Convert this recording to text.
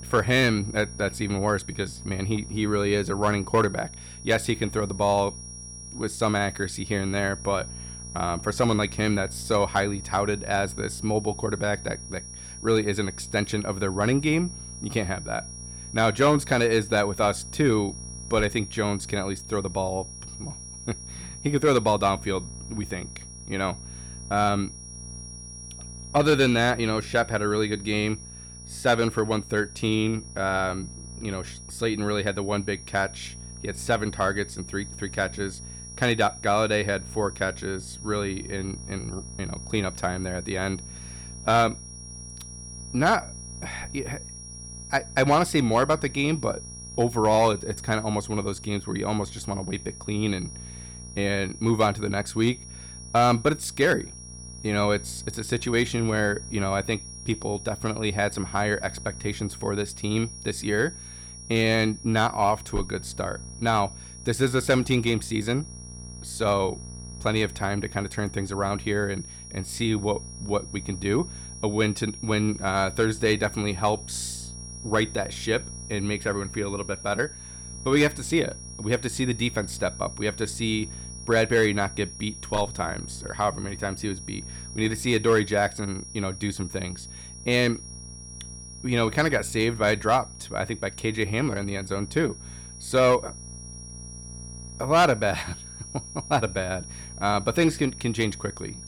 for him, that, that's even worse because man, he he really is a running quarterback. Yes, he can throw the ball with some accuracy here and there, but um, for someone like him that's so highly touted as this mobile quarterback that that really is an extension of the running game, you can't have that. Now, Jones kind of is that with us too, but I think Jones can at least throw the ball. he can throw the ball downfield, we think, you know. Um, other than that, you know, Shep had a really good game, seven for 113. Um, you know, Slayton really had the one big catch. He had seven targets and three three catches. Kenny D- Galladay had four catches, really in, in you know, cleanup time there at the end. Um, not. Yeah, I, I want to say more about the game, but overall, it, it's kind of almost one of those games where you almost just want to wipe it clean and and move on to the next week. Um, but it's scary, you know. It's it's a situation where you know I think people definitely had some higher expectations for this team this year, and not off to a good start. Now this is a 17 game season, so plenty of time to kind of turn things around here and, and see what, what we can do. A win to win uh, Thursday definitely helps. Right that ship and makes everyone feel a little bit better, but we have to see it. We have to see the defense step up. We have to see Bradbury not get beat twelve times or however many times he was beat. We need to see a dory Jackson, you know, do some things. And you know, we kind of got saved by a dropped, I think, by KJ Hamler in the end zone too. So a lot of bad, a lot of bad. Uh, but things can, can change quickly.